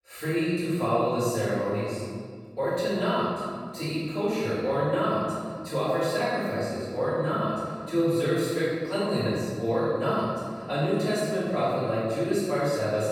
free to follow the ceremonies, or to not. To eat kosher or not, to offer sacrifices or not, to observe strict cleanliness or not—a New Testament prophet like Judas Barsabbas